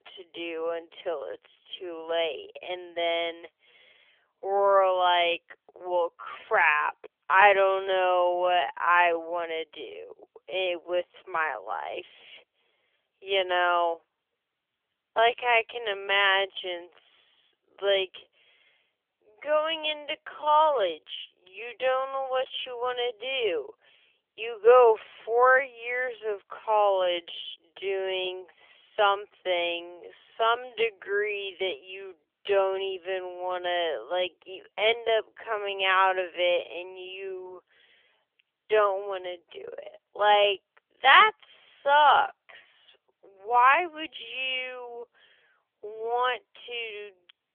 to do until it's too late. And then we're like well crap i don't know what i want to do with my life you know like i can imagine like going into college you don't know what you want to do you go four years of college doing something some degree that you don't even want to like you end up coming out of it and you don't want to do it like that sucks why would you want to